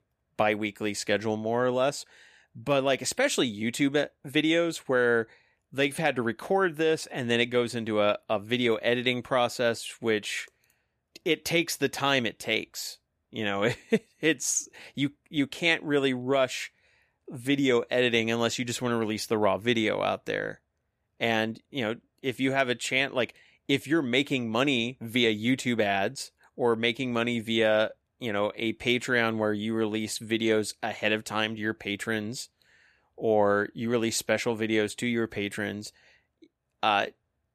bi weekly schedule, more or less. But like, especially YouTube videos where they've had to record this and then it goes into a, a video editing process, which it takes the time it takes. You know, it, it's, you, you can't really rush video editing unless you just want to release the raw video out there and you know if you have a chance like if you're making money via youtube ads or making money via you know a patreon where you release videos ahead of time to your patrons or you release special videos to your patrons uh,